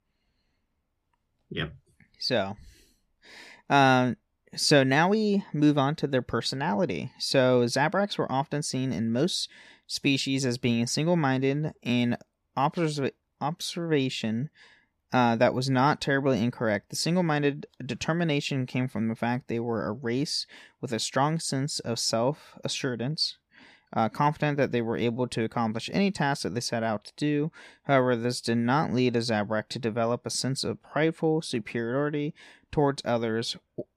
yep so um uh, so now we move on to their personality, so Zabraks were often seen in most species as being single minded and observ- observation uh that was not terribly incorrect. the single minded determination came from the fact they were a race with a strong sense of self assurance. Uh, confident that they were able to accomplish any task that they set out to do, however, this did not lead a Zabrak to develop a sense of prideful superiority towards others